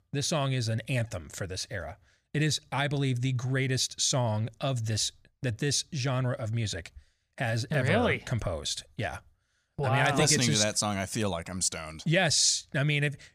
this song is an anthem for this era. it is, i believe, the greatest song of this, that this genre of music has oh, ever really? composed. yeah. Wow. i mean I think listening it's just, to that song i feel like i'm stoned yes i mean if